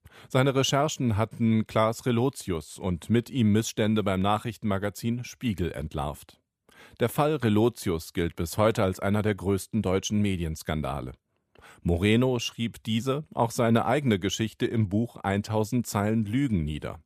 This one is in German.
Seine Recherchen hatten Klaas Relotius und mit ihm Missstände beim Nachrichtenmagazin Spiegel entlarvt. Der Fall Relotius gilt bis heute als einer der größten deutschen Medienskandale. Moreno schrieb diese, auch seine eigene Geschichte im Buch 1000 Zeilen Lügen nieder.